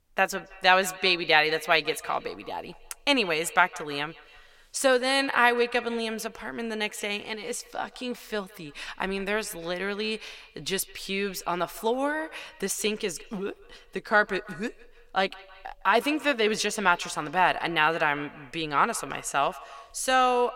That's what that was baby daddy. That's why he gets called baby daddy. Anyways, back to Liam. So then I wake up in Liam's apartment the next day and it is fucking filthy. I mean, there's literally just pubes on the floor. The sink is uh, the carpet uh, like. I think that it was just a mattress on the bed, and now that I'm being honest with myself, so.